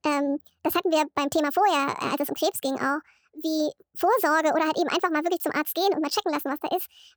das hatten wir beim Thema vorher, äh, als es um Krebs ging, auch wie. Vorsorge oder halt eben einfach mal wirklich zum Arzt gehen und mal checken lassen, was da ist,